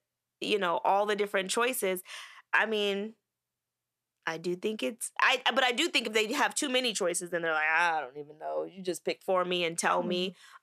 you know all the different choices i mean i do think it's i but i do think if they have too many choices then they're like i don't even know you just pick for me and tell